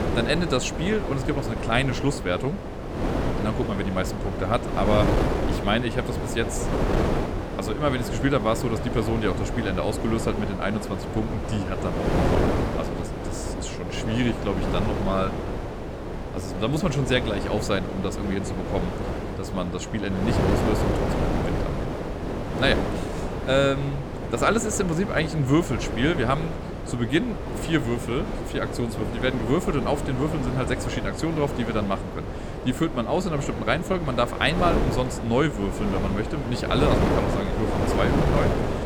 dann endet das Spiel und es gibt noch so eine kleine Schlusswertung. Und dann guckt man, wer die meisten Punkte hat, aber ich meine, ich habe das bis jetzt... Also immer, wenn ich es gespielt habe, war es so, dass die Person, die auch das Spielende ausgelöst hat mit den 21 Punkten, die hat dann auch gewonnen. Also das, das ist schon schwierig, glaube ich, dann nochmal. Also das, da muss man schon sehr gleich auf sein, um das irgendwie hinzubekommen, dass man das Spielende nicht auslöst und trotzdem noch gewinnt am Ende. Naja. Ähm. Das alles ist im Prinzip eigentlich ein Würfelspiel. Wir haben zu Beginn vier Würfel, so also vier Aktionswürfel, die werden gewürfelt und auf den Würfeln sind halt sechs verschiedene Aktionen drauf, die wir dann machen können. Die füllt man aus in einer bestimmten Reihenfolge. Man darf einmal umsonst neu würfeln, wenn man möchte. Nicht alle, also man kann auch sagen, ich würfe nur zwei irgendwie neu.